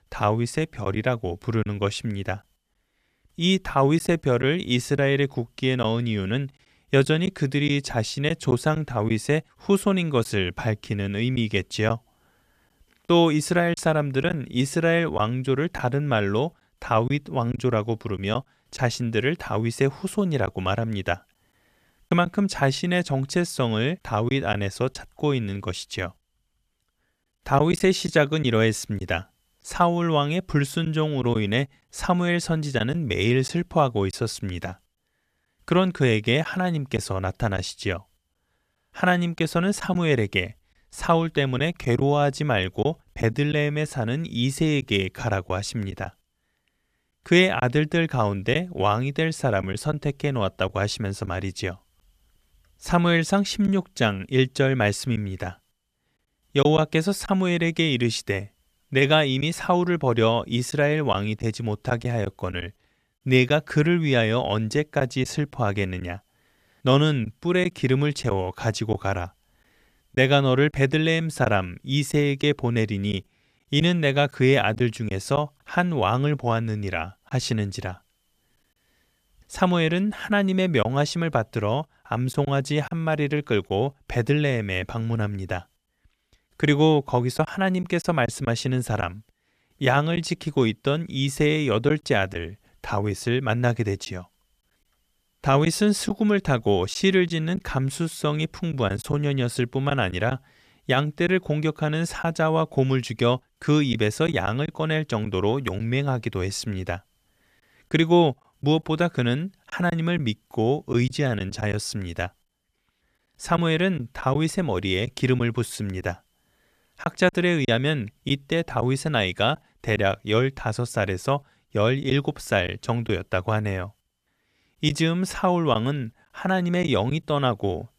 다윗의 별이라고 부르는 것입니다. 이 다윗의 별을 이스라엘의 국기에 넣은 이유는 여전히 그들이 자신의 조상 다윗의 후손인 것을 밝히는 의미겠지요. 또 이스라엘 사람들은 이스라엘 왕조를 다른 말로 다윗 왕조라고 부르며 자신들을 다윗의 후손이라고 말합니다. 그만큼 자신의 정체성을 다윗 안에서 찾고 있는 것이지요. 다윗의 시작은 이러했습니다. 사울 왕의 불순종으로 인해 사무엘 선지자는 매일 슬퍼하고 있었습니다. 그런 그에게 하나님께서 나타나시지요. 하나님께서는 사무엘에게 사울 때문에 괴로워하지 말고 베들레헴에 사는 이세에게 가라고 하십니다. 그의 아들들 가운데 왕이 될 사람을 선택해 놓았다고 하시면서 말이지요. 사무엘상 16장 1절 말씀입니다. 여호와께서 사무엘에게 이르시되 내가 이미 사울을 버려 이스라엘 왕이 되지 못하게 하였거늘. 내가 그를 위하여 언제까지 슬퍼하겠느냐? 너는 뿔에 기름을 채워 가지고 가라. 내가 너를 베들레헴 사람 이세에게 보내리니 이는 내가 그의 아들 중에서 한 왕을 보았느니라. 하시는지라. 사모엘은 하나님의 명하심을 받들어 암송아지 한 마리를 끌고 베들레헴에 방문합니다. 그리고 거기서 하나님께서 말씀하시는 사람 양을 지키고 있던 이세의 여덟째 아들. 다윗을 만나게 되지요. 다윗은 수금을 타고 시를 짓는 감수성이 풍부한 소년이었을 뿐만 아니라 양 떼를 공격하는 사자와 곰을 죽여 그 입에서 양을 꺼낼 정도로 용맹하기도 했습니다. 그리고 무엇보다 그는 하나님을 믿고 의지하는 자였습니다. 사무엘은 다윗의 머리에 기름을 붓습니다. 학자들에 의하면 이때 다윗의 나이가 대략 15살에서 17살 정도였다고 하네요. 이즈 사울 왕은 하나님의 영이 떠나고